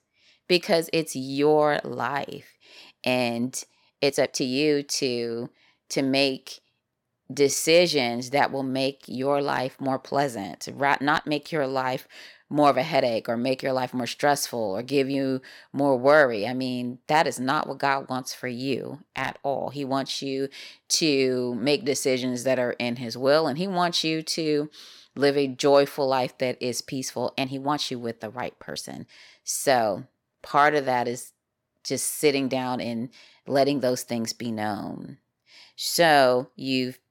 because it's your life and it's up to you to to make decisions that will make your life more pleasant not make your life more of a headache or make your life more stressful or give you more worry. I mean, that is not what God wants for you at all. He wants you to make decisions that are in his will and he wants you to Live a joyful life that is peaceful, and he wants you with the right person. So, part of that is just sitting down and letting those things be known. So, you've